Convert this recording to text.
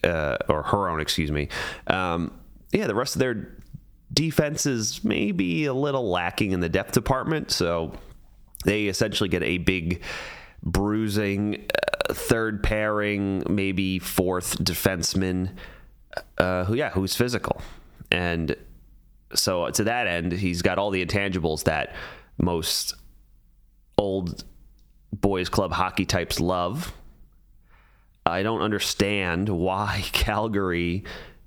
or her own, excuse me. Um, yeah, the rest of their. Defense is maybe a little lacking in the depth department. So they essentially get a big bruising third pairing, maybe fourth defenseman uh, who, yeah, who's physical. And so to that end, he's got all the intangibles that most old boys' club hockey types love. I don't understand why Calgary